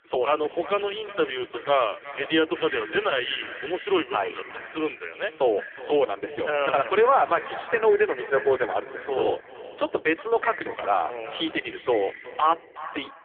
ほ他のインタビューとかメディアとかでは出ない面白い部分だったりするんだよね、うんはい、そ,うそうなんですよ、うん、だからこれはまあ聞き手の腕の見せ所でもあるんですけどちょっと別の角度から聞いてみると、うん、あって